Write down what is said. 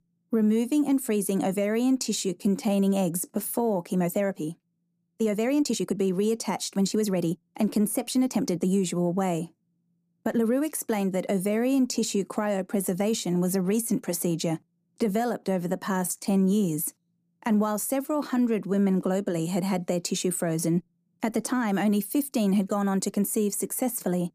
removing and freezing ovarian tissue containing eggs before chemotherapy. The ovarian tissue could be reattached when she was ready and conception attempted the usual way. But LaRue explained that ovarian tissue cryopreservation was a recent procedure, developed over the past 10 years, and while several hundred women globally had had their tissue frozen, at the time only 15 had gone on to conceive successfully